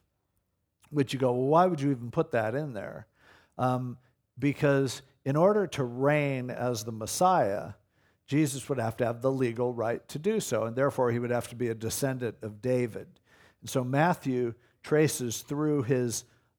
Which you go, well, why would you even put that in there? Um, because in order to reign as the Messiah, Jesus would have to have the legal right to do so, and therefore he would have to be a descendant of David. And so Matthew traces through his